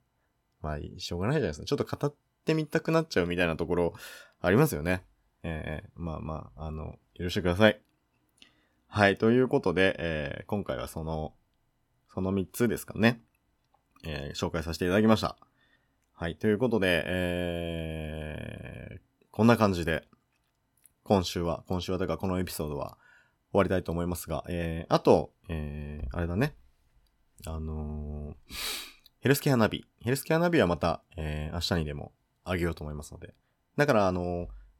まあ、しょうがないじゃないですか。ちょっと語ってみたくなっちゃうみたいなところありますよね。ええー、まあまあ、あの、許してく,ください。はい、ということで、えー、今回はその、その3つですかね、えー。紹介させていただきました。はい、ということで、ええー、こんな感じで、今週は、今週はだからこのエピソードは終わりたいと思いますが、ええー、あと、ええー、あれだね。あのー、ヘルスケアナビ。ヘルスケアナビはまた、えー、明日にでも、あげようと思いますので。だから、あの